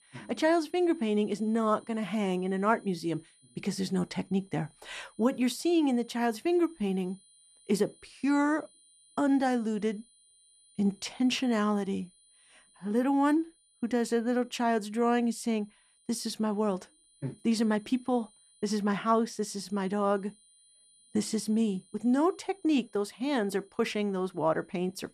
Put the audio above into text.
A child's finger painting is not going to hang in an art museum mm-hmm. because there's no technique there. What you're seeing in the child's finger painting is a pure, undiluted intentionality. A little one who does a little child's drawing is saying, This is my world. Mm-hmm. These are my people. This is my house. This is my dog. This is me. With no technique, those hands are pushing those water paints or